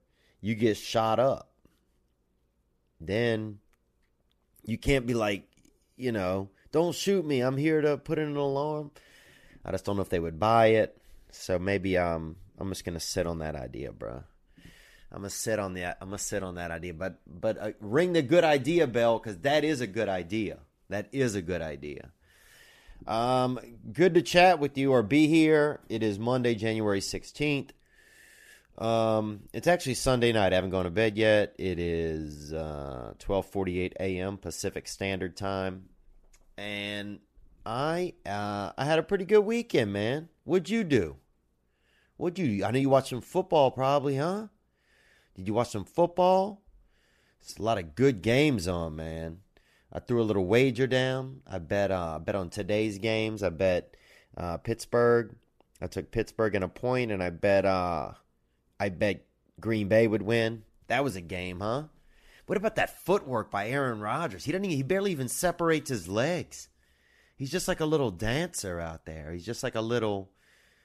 you get shot up. Then you can't be like, you know, don't shoot me. I'm here to put in an alarm. I just don't know if they would buy it, so maybe I'm. I'm just gonna sit on that idea, bro. I'm gonna sit on the, I'm gonna sit on that idea, but but uh, ring the good idea bell because that is a good idea. That is a good idea. Um, good to chat with you or be here. It is Monday, January sixteenth. Um, it's actually Sunday night. I haven't gone to bed yet. It is twelve forty eight a.m. Pacific Standard Time, and. I uh I had a pretty good weekend, man. What'd you do? What would you do? I know you watched some football probably, huh? Did you watch some football? There's a lot of good games on, man. I threw a little wager down. I bet uh bet on today's games. I bet uh Pittsburgh. I took Pittsburgh in a point and I bet uh I bet Green Bay would win. That was a game, huh? What about that footwork by Aaron Rodgers? He does not he barely even separates his legs. He's just like a little dancer out there. He's just like a little